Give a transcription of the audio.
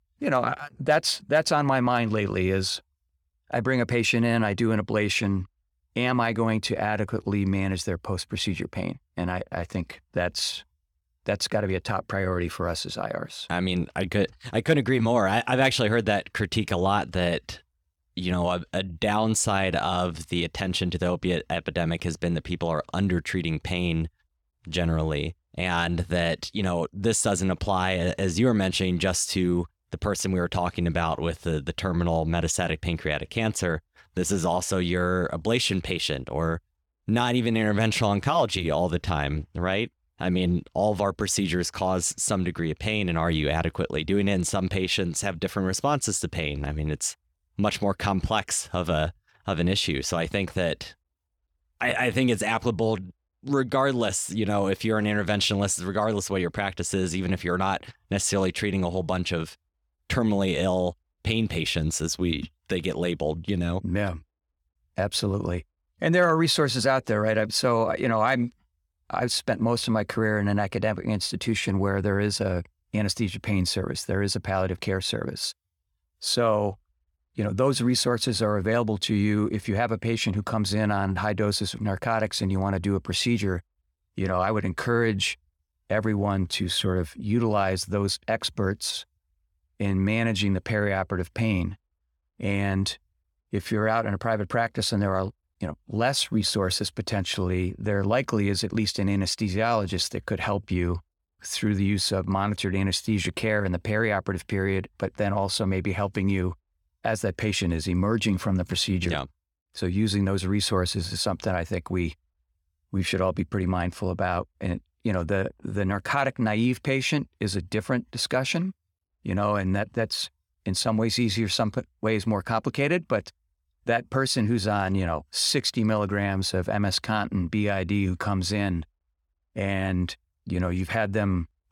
you know that's that's on my mind lately is i bring a patient in i do an ablation am i going to adequately manage their post procedure pain and i i think that's that's got to be a top priority for us as irs i mean i could i couldn't agree more I, i've actually heard that critique a lot that you know, a, a downside of the attention to the opiate epidemic has been that people are under treating pain generally, and that you know this doesn't apply as you were mentioning just to the person we were talking about with the, the terminal metastatic pancreatic cancer. This is also your ablation patient, or not even interventional oncology all the time, right? I mean, all of our procedures cause some degree of pain, and are you adequately doing it? And some patients have different responses to pain. I mean, it's much more complex of a of an issue, so I think that I, I think it's applicable regardless. You know, if you're an interventionist, regardless of what your practice is, even if you're not necessarily treating a whole bunch of terminally ill pain patients, as we they get labeled, you know, yeah, absolutely. And there are resources out there, right? I'm, so you know, I'm I've spent most of my career in an academic institution where there is a anesthesia pain service, there is a palliative care service, so. You know, those resources are available to you. If you have a patient who comes in on high doses of narcotics and you want to do a procedure, you know, I would encourage everyone to sort of utilize those experts in managing the perioperative pain. And if you're out in a private practice and there are, you know, less resources potentially, there likely is at least an anesthesiologist that could help you through the use of monitored anesthesia care in the perioperative period, but then also maybe helping you. As that patient is emerging from the procedure, yeah. so using those resources is something I think we we should all be pretty mindful about. And you know, the the narcotic naive patient is a different discussion, you know, and that, that's in some ways easier, some ways more complicated. But that person who's on you know sixty milligrams of MS Contin bid who comes in, and you know you've had them